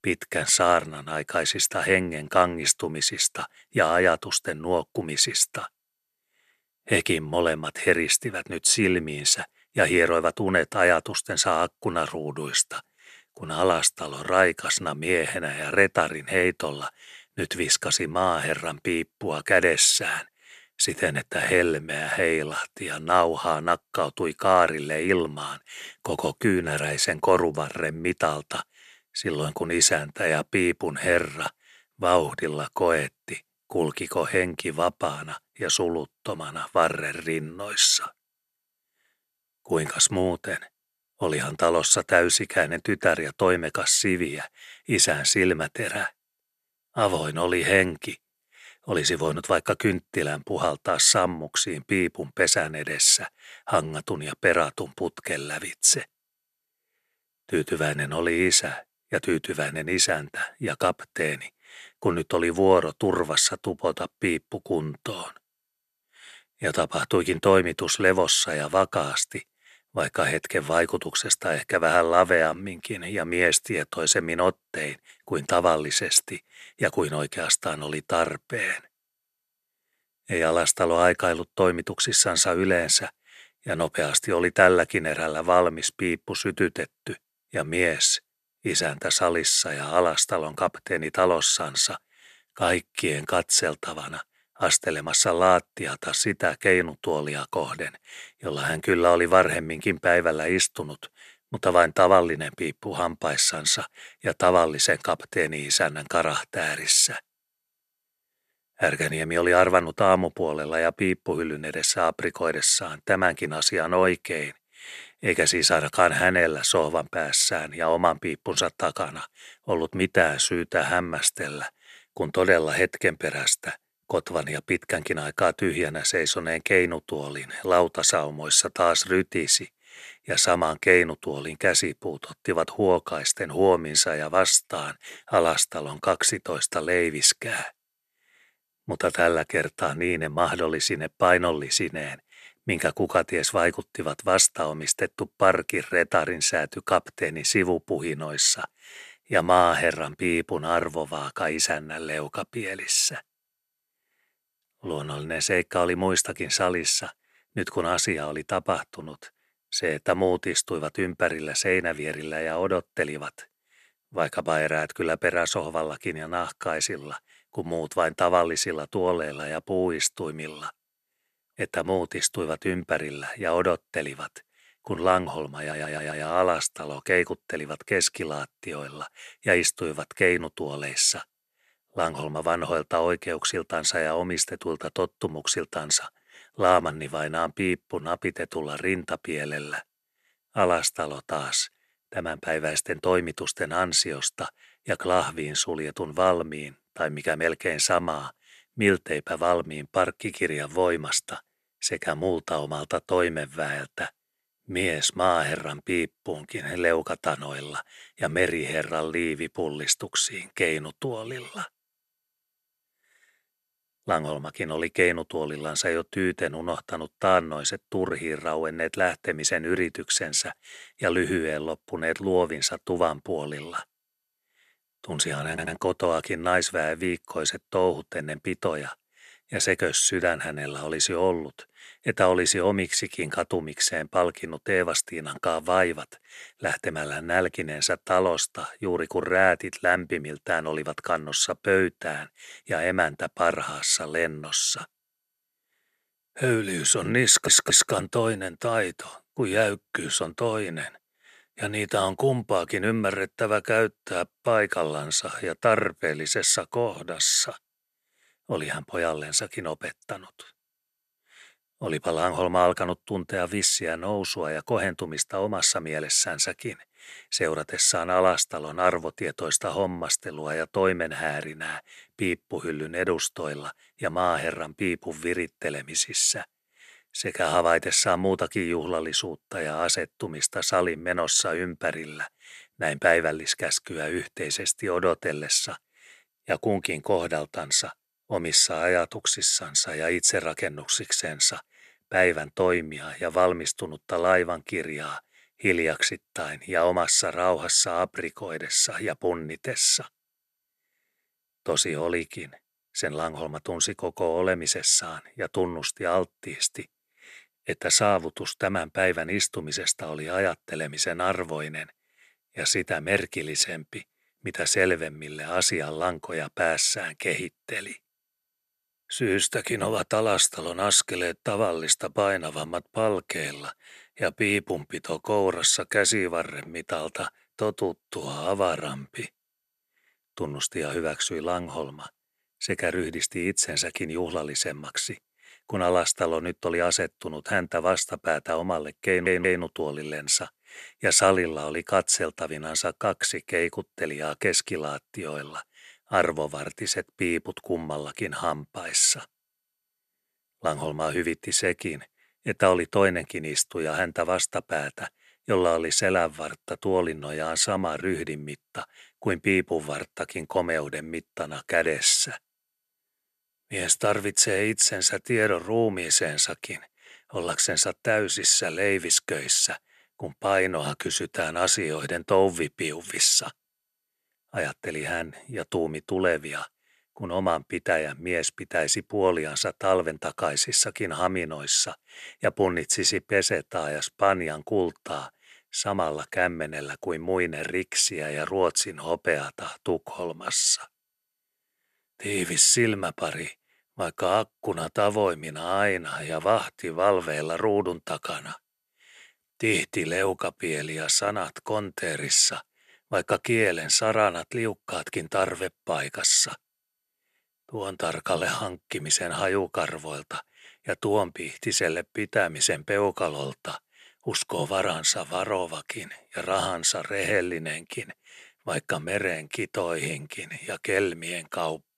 pitkän saarnan aikaisista hengen kangistumisista ja ajatusten nuokkumisista. Hekin molemmat heristivät nyt silmiinsä ja hieroivat unet ajatustensa akkunaruuduista, kun alastalo raikasna miehenä ja retarin heitolla nyt viskasi maaherran piippua kädessään siten että helmeä heilahti ja nauhaa nakkautui kaarille ilmaan koko kyynäräisen koruvarren mitalta, silloin kun isäntä ja piipun herra vauhdilla koetti, kulkiko henki vapaana ja suluttomana varren rinnoissa. Kuinkas muuten? Olihan talossa täysikäinen tytär ja toimekas siviä, isän silmäterä. Avoin oli henki, olisi voinut vaikka kynttilän puhaltaa sammuksiin piipun pesän edessä hangatun ja peratun putken lävitse. Tyytyväinen oli isä ja tyytyväinen isäntä ja kapteeni, kun nyt oli vuoro turvassa tupota piippukuntoon. Ja tapahtuikin toimitus levossa ja vakaasti, vaikka hetken vaikutuksesta ehkä vähän laveamminkin ja miestietoisemmin ottein kuin tavallisesti ja kuin oikeastaan oli tarpeen. Ei Alastalo aikailut toimituksissansa yleensä ja nopeasti oli tälläkin erällä valmis piippu sytytetty ja mies, isäntä salissa ja Alastalon kapteeni talossansa, kaikkien katseltavana astelemassa laattiata sitä keinutuolia kohden, jolla hän kyllä oli varhemminkin päivällä istunut – mutta vain tavallinen piippu hampaissansa ja tavallisen kapteeni isännän karahtäärissä. Härkäniemi oli arvannut aamupuolella ja piippuhyllyn edessä aprikoidessaan tämänkin asian oikein, eikä siis ainakaan hänellä sohvan päässään ja oman piippunsa takana ollut mitään syytä hämmästellä, kun todella hetken perästä kotvan ja pitkänkin aikaa tyhjänä seisoneen keinutuolin lautasaumoissa taas rytisi ja samaan keinutuolin käsipuut ottivat huokaisten huominsa ja vastaan alastalon 12 leiviskää. Mutta tällä kertaa niin en mahdollisine painollisineen, minkä kuka ties vaikuttivat vastaomistettu parkin retarin sääty sivupuhinoissa ja maaherran piipun arvovaaka isännän leukapielissä. Luonnollinen seikka oli muistakin salissa, nyt kun asia oli tapahtunut, se, että muut istuivat ympärillä seinävierillä ja odottelivat, vaikka eräät kyllä peräsohvallakin ja nahkaisilla, kun muut vain tavallisilla tuoleilla ja puuistuimilla. Että muut istuivat ympärillä ja odottelivat, kun Langholma ja Alastalo keikuttelivat keskilaattioilla ja istuivat keinutuoleissa. Langholma vanhoilta oikeuksiltansa ja omistetulta tottumuksiltansa, laamanni vainaan piippu napitetulla rintapielellä alastalo taas, tämänpäiväisten toimitusten ansiosta ja klahviin suljetun valmiin, tai mikä melkein samaa, milteipä valmiin parkkikirjan voimasta sekä muulta omalta toimenväeltä, mies maaherran piippuunkin leukatanoilla ja meriherran liivipullistuksiin keinutuolilla. Langholmakin oli keinutuolillansa jo tyyten unohtanut taannoiset turhiin rauenneet lähtemisen yrityksensä ja lyhyen loppuneet luovinsa tuvan puolilla. Tunsihan hän kotoakin naisväen viikkoiset touhut ennen pitoja, ja sekös sydän hänellä olisi ollut että olisi omiksikin katumikseen palkinnut eevastiinankaan vaivat lähtemällä nälkineensä talosta, juuri kun räätit lämpimiltään olivat kannossa pöytään ja emäntä parhaassa lennossa. Höylyys on niskan toinen taito, kun jäykkyys on toinen, ja niitä on kumpaakin ymmärrettävä käyttää paikallansa ja tarpeellisessa kohdassa. Olihan hän pojallensakin opettanut. Olipa Langholma alkanut tuntea vissiä nousua ja kohentumista omassa mielessänsäkin, seuratessaan alastalon arvotietoista hommastelua ja toimenhäärinää piippuhyllyn edustoilla ja maaherran piipun virittelemisissä, sekä havaitessaan muutakin juhlallisuutta ja asettumista salin menossa ympärillä, näin päivälliskäskyä yhteisesti odotellessa ja kunkin kohdaltansa, omissa ajatuksissansa ja itserakennuksiksensa, päivän toimia ja valmistunutta laivankirjaa hiljaksittain ja omassa rauhassa aprikoidessa ja punnitessa. Tosi olikin, sen langholma tunsi koko olemisessaan ja tunnusti alttiisti, että saavutus tämän päivän istumisesta oli ajattelemisen arvoinen ja sitä merkillisempi, mitä selvemmille asian lankoja päässään kehitteli. Syystäkin ovat alastalon askeleet tavallista painavammat palkeilla ja piipunpito kourassa käsivarren mitalta totuttua avarampi. Tunnusti ja hyväksyi Langholma sekä ryhdisti itsensäkin juhlallisemmaksi, kun alastalo nyt oli asettunut häntä vastapäätä omalle keinutuolillensa ja salilla oli katseltavinansa kaksi keikuttelijaa keskilaattioilla, arvovartiset piiput kummallakin hampaissa. Langholmaa hyvitti sekin, että oli toinenkin istuja häntä vastapäätä, jolla oli selänvartta tuolinnojaan sama ryhdin mitta kuin piipunvarttakin komeuden mittana kädessä. Mies tarvitsee itsensä tiedon ruumiiseensakin, ollaksensa täysissä leivisköissä, kun painoa kysytään asioiden touvipiuvissa, ajatteli hän ja tuumi tulevia, kun oman pitäjä mies pitäisi puoliansa talven takaisissakin haminoissa ja punnitsisi pesetaa ja spanjan kultaa samalla kämmenellä kuin muinen riksiä ja ruotsin hopeata Tukholmassa. Tiivis silmäpari, vaikka akkuna tavoimina aina ja vahti valveilla ruudun takana. Tihti leukapieli ja sanat konteerissa, vaikka kielen saranat liukkaatkin tarvepaikassa. Tuon tarkalle hankkimisen hajukarvoilta ja tuon pihtiselle pitämisen peukalolta uskoo varansa varovakin ja rahansa rehellinenkin, vaikka meren kitoihinkin ja kelmien